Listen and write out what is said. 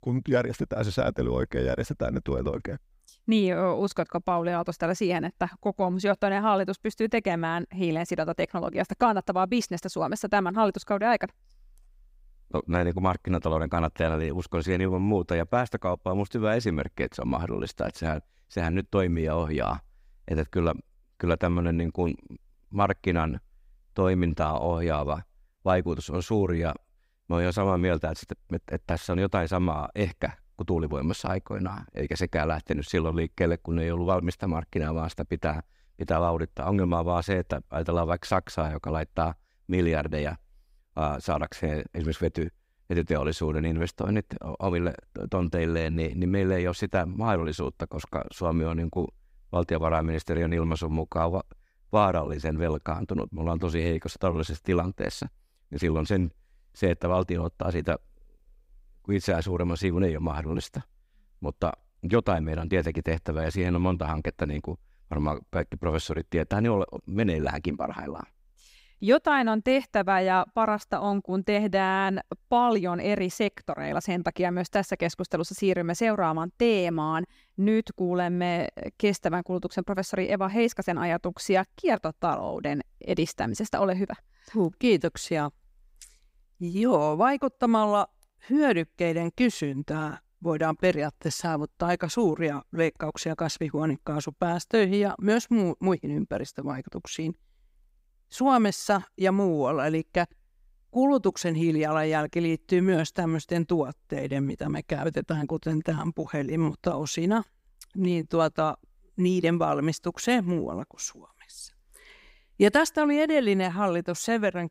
kun järjestetään se säätely oikein järjestetään ne tuet oikein. Niin, uskotko Pauli täällä siihen, että kokoomusjohtoinen hallitus pystyy tekemään hiilen sidonta teknologiasta kannattavaa bisnestä Suomessa tämän hallituskauden aikana? No, näin niin markkinatalouden kannattajana niin uskon siihen ilman muuta. Ja päästökauppa on minusta hyvä esimerkki, että se on mahdollista. Että sehän, sehän nyt toimii ja ohjaa. Että, että kyllä, kyllä, tämmöinen niin markkinan toimintaa ohjaava vaikutus on suuri. mä olen jo samaa mieltä, että, että, että, tässä on jotain samaa ehkä kuin tuulivoimassa aikoinaan. Eikä sekään lähtenyt silloin liikkeelle, kun ei ollut valmista markkinaa, vaan sitä pitää, pitää laudittaa. Ongelma on vaan se, että ajatellaan vaikka Saksaa, joka laittaa miljardeja saadakseen esimerkiksi vety, vetyteollisuuden investoinnit omille tonteilleen, niin, niin, meillä ei ole sitä mahdollisuutta, koska Suomi on niin kuin valtiovarainministeriön ilmaisun mukaan va, vaarallisen velkaantunut. Me ollaan tosi heikossa taloudellisessa tilanteessa. Ja silloin sen, se, että valtio ottaa siitä kun itseään suuremman sivun, ei ole mahdollista. Mutta jotain meidän on tietenkin tehtävä, ja siihen on monta hanketta, niin kuin varmaan kaikki professorit tietää, niin ole, meneilläänkin parhaillaan. Jotain on tehtävä ja parasta on, kun tehdään paljon eri sektoreilla. Sen takia myös tässä keskustelussa siirrymme seuraavaan teemaan. Nyt kuulemme kestävän kulutuksen professori Eva Heiskasen ajatuksia kiertotalouden edistämisestä. Ole hyvä. Kiitoksia. Joo, vaikuttamalla hyödykkeiden kysyntää voidaan periaatteessa saavuttaa aika suuria leikkauksia kasvihuonekaasupäästöihin ja myös mu- muihin ympäristövaikutuksiin. Suomessa ja muualla, eli kulutuksen hiilijalanjälki liittyy myös tämmöisten tuotteiden, mitä me käytetään, kuten tähän puhelin, mutta osina niin tuota, niiden valmistukseen muualla kuin Suomessa. Ja tästä oli edellinen hallitus sen verran